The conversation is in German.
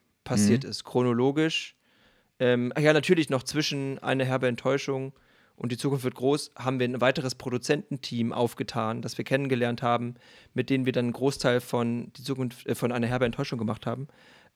passiert mhm. ist, chronologisch. Ähm, ach ja, natürlich noch zwischen eine herbe Enttäuschung. Und die Zukunft wird groß. Haben wir ein weiteres Produzententeam aufgetan, das wir kennengelernt haben, mit denen wir dann einen Großteil von, die Zukunft, äh, von einer Herbe Enttäuschung gemacht haben?